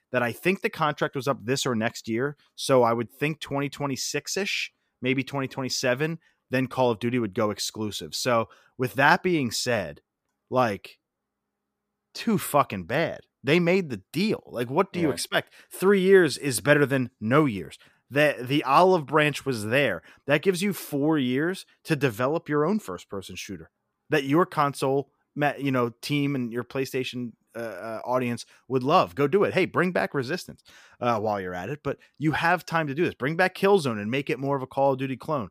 that I think the contract was up this or next year. So I would think 2026 ish, maybe 2027, then Call of Duty would go exclusive. So, with that being said, like, too fucking bad. They made the deal. Like, what do anyway. you expect? Three years is better than no years. That the olive branch was there. That gives you four years to develop your own first-person shooter that your console met, you know, team and your PlayStation uh, audience would love. Go do it. Hey, bring back Resistance uh, while you're at it. But you have time to do this. Bring back Killzone and make it more of a Call of Duty